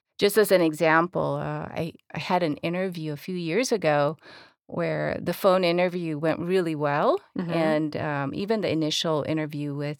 Just as an example, uh, I, I had an interview a few years ago where the phone interview went really well, mm-hmm. and um, even the initial interview